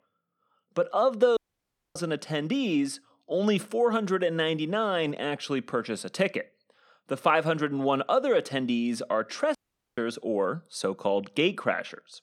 but of those 1,000 attendees, only 499 actually purchase a ticket. The 501 other attendees are trespassers or so called gate crashers.